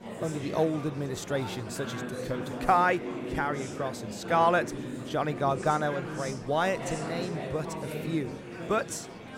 under the old administration, such as Dakota Kai, Karrion Cross, and Scarlett, Johnny Gargano and Bray Wyatt, to name but a few but